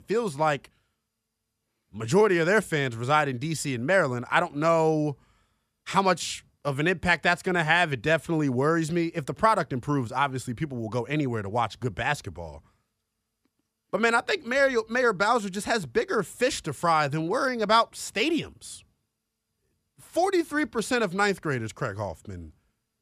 feels like. Majority of their fans reside in DC and Maryland. I don't know how much of an impact that's going to have. It definitely worries me. If the product improves, obviously people will go anywhere to watch good basketball. But man, I think Mayor, Mayor Bowser just has bigger fish to fry than worrying about stadiums. 43% of ninth graders, Craig Hoffman,